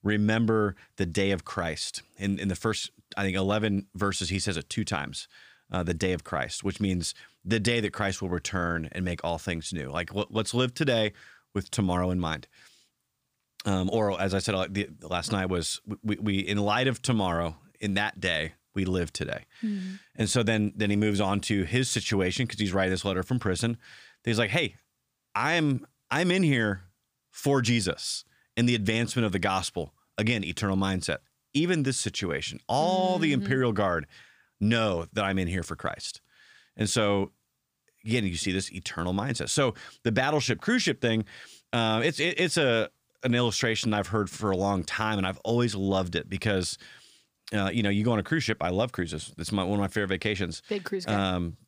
Remember the day of Christ in, in the first I think eleven verses he says it two times, uh, the day of Christ, which means the day that Christ will return and make all things new. Like well, let's live today with tomorrow in mind. Um, or as I said the, last night was we, we in light of tomorrow in that day we live today, mm-hmm. and so then then he moves on to his situation because he's writing this letter from prison. He's like, hey, I'm I'm in here for Jesus. And the advancement of the gospel again, eternal mindset. Even this situation, all mm-hmm. the imperial guard know that I'm in here for Christ, and so again, you see this eternal mindset. So the battleship cruise ship thing, uh, it's it, it's a an illustration I've heard for a long time, and I've always loved it because uh, you know you go on a cruise ship. I love cruises. It's my one of my favorite vacations. Big cruise guy. Um,